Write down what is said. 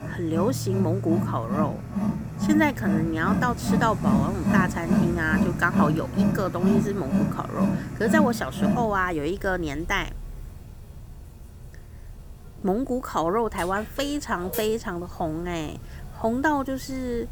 很流行蒙古烤肉。现在可能你要到吃到饱那种大餐厅啊，就刚好有一个东西是蒙古烤肉。可是，在我小时候啊，有一个年代，蒙古烤肉台湾非常非常的红、欸，诶红到就是